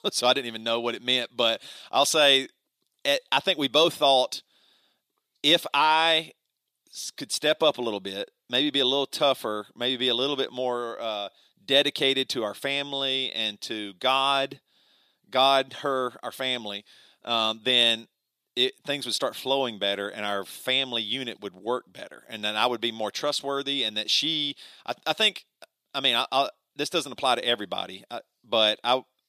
so i didn't even know what it meant but i'll say i think we both thought if i could step up a little bit maybe be a little tougher maybe be a little bit more uh, dedicated to our family and to god god her our family um, then it, things would start flowing better, and our family unit would work better, and then I would be more trustworthy, and that she—I I, think—I mean, I, I, this doesn't apply to everybody, I, but